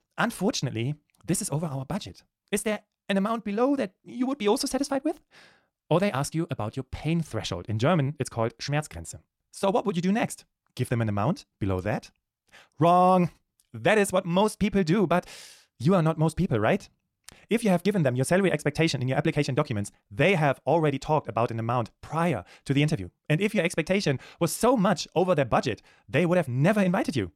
unfortunately, this is over our budget. Is there an amount below that you would be also satisfied with? Or they ask you about your pain threshold. In German, it's called Schmerzgrenze. So what would you do next? Give them an amount below that? Wrong! That is what most people do, but. You are not most people, right? If you have given them your salary expectation in your application documents, they have already talked about an amount prior to the interview. And if your expectation was so much over their budget, they would have never invited you.